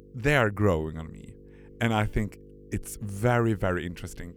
they are growing on me. And I think it's very very interesting,